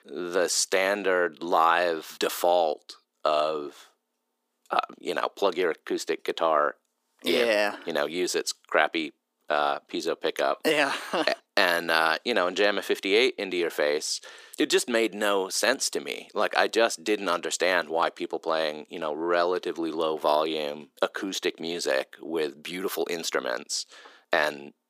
the standard live default of uh, you know plug your acoustic guitar yeah and, you know use its crappy uh Pizzo pickup. Yeah. and uh, you know, and jam a 58 into your face, it just made no sense to me. Like I just didn't understand why people playing, you know, relatively low volume acoustic music with beautiful instruments and,